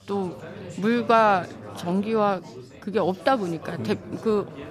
물과 전기와 그게 없다 보니까, 음. 대, 그,